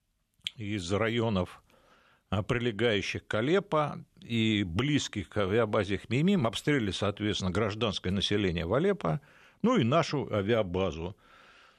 из районов прилегающих к Алеппо и близких к авиабазе Хмимим обстрелили, соответственно, гражданское население в Алеппо, ну и нашу авиабазу.